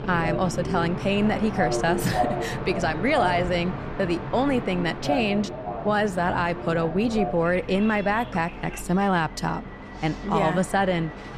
i'm also telling payne that he cursed us because i'm realizing that the only thing that changed was that i put a ouija board in my backpack next to my laptop and yeah. all of a sudden